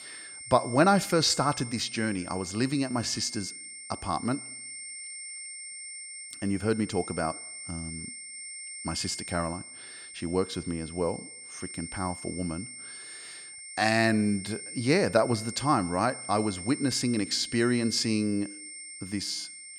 But when I first started this journey, I was living at my sister's apartment, and you've heard me talk about um, my sister Caroline. She works with me as well, freaking powerful woman. And yeah, that was the time, right? I was witnessing and experiencing this